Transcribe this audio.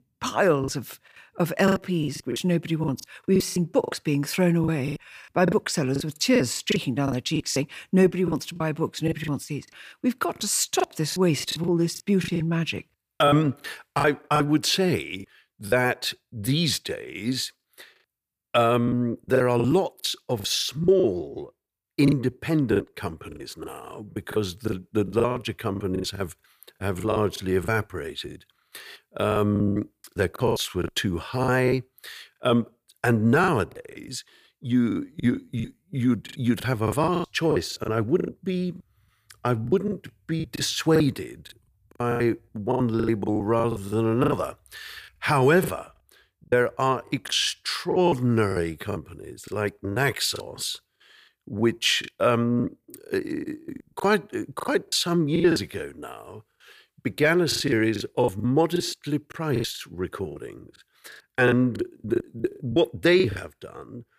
Piles of, of LPs which nobody wants. We've seen books being thrown away by booksellers with tears streaking down their cheeks saying, Nobody wants to buy books, nobody wants these. We've got to stop this waste of all this beauty and magic. Um, I, I would say that these days um, there are lots of small independent companies now because the, the larger companies have, have largely evaporated. Um, their costs were too high, um, and nowadays you, you you you'd you'd have a vast choice, and I wouldn't be I wouldn't be dissuaded by one label rather than another. However, there are extraordinary companies like Naxos, which um, quite quite some years ago now. Began a series of modestly priced recordings, and th- th- what they have done